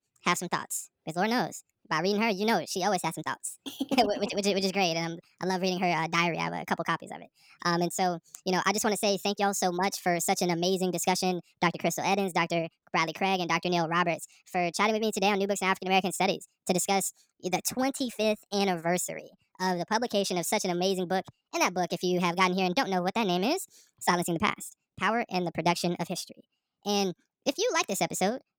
have some thoughts, because Lord knows by reading her, you know she always has some thoughts, which which is great, and I'm I love reading her uh, diary. I have a couple copies of it, um, and so you know I just want to say thank y'all so much for such an amazing discussion, Dr. Crystal Edens, Dr. Bradley Craig, and Dr. Neil Roberts, for chatting with me today on new books in African American studies to discuss. The 25th anniversary of the publication of such an amazing book. And that book, if you have gotten here and don't know what that name is, Silencing the Past Power and the Production of History. And if you like this episode,